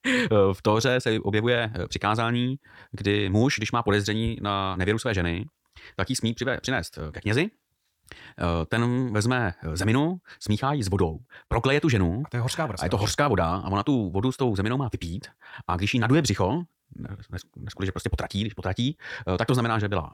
v toře se objevuje přikázání, kdy muž, když má podezření na nevěru své ženy, tak ji smí přive, přinést ke knězi. Ten vezme zeminu, smíchá ji s vodou. Prokleje tu ženu. A to je horská voda. A je to horská tady. voda, a ona tu vodu s tou zeminou má vypít. A když jí naduje břicho, dnesku, že prostě potratí, když potratí, tak to znamená, že byla